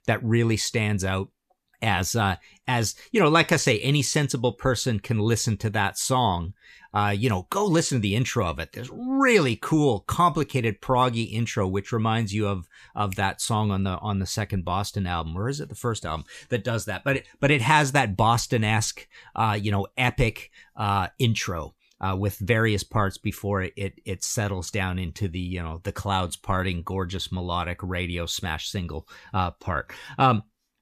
that really stands out as uh as you know like i say any sensible person can listen to that song uh you know go listen to the intro of it there's really cool complicated proggy intro which reminds you of of that song on the on the second boston album or is it the first album that does that but it, but it has that bostonesque uh you know epic uh intro uh with various parts before it, it it settles down into the you know the clouds parting gorgeous melodic radio smash single uh part um